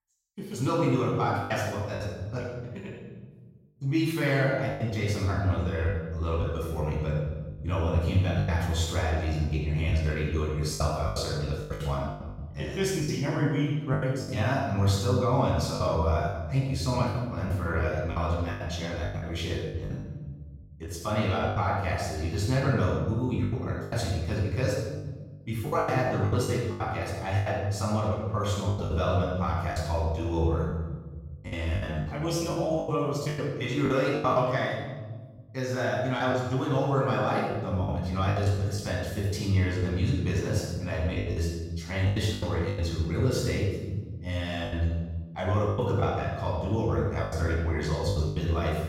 Because nobody knew what a podcast was. to be fair, I think Jason Hartman was there a little bit before me. But, you know, when it came down to actual strategies and getting your hands dirty and doing it yourself, I was certainly the first one. Consistency every week, right? Listen. Yeah. And we're still going. So uh, thank you so much, Glenn, for uh, acknowledging that and sharing that. I appreciate it. And it's funny about a podcast is you just never know who you are touching because, because, Before I had the real estate podcast, I had somewhat of a personal development podcast called Do Over, and I've listened to all of those too. Did you really? Oh, okay. Because you know, I was doing over in my life at the moment. You know, I just spent 15 years in the music business, and I had made this transition over into real estate, and I wrote a book about that called Do Over. I was 34 years old, so it was a midlife